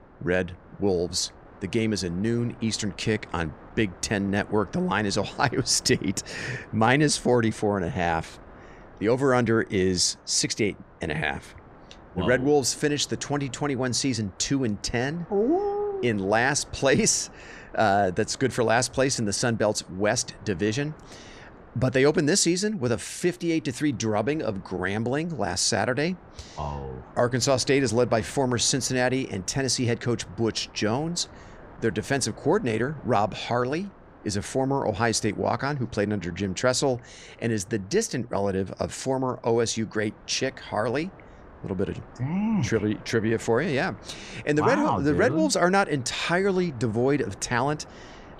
Red Wolves? The game is a noon Eastern kick on Big Ten Network. The line is Ohio State minus 44 and a half. The over-under is 68 and a half. Whoa. The Red Wolves finished the 2021 season 2-10 two oh. in last place. Uh, that's good for last place in the Sun Belt's West division. But they opened this season with a 58-3 drubbing of grambling last Saturday. Oh. Arkansas State is led by former Cincinnati and Tennessee head coach Butch Jones. Their defensive coordinator, Rob Harley is a former ohio state walk-on who played under jim tressel and is the distant relative of former osu great chick harley a little bit of tri- trivia for you yeah and the, wow, red- the red wolves are not entirely devoid of talent